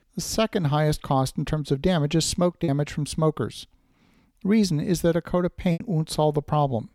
The second highest cost in terms of damage is smoke damage from smokers. Reason is that a coat of paint won't solve the problem.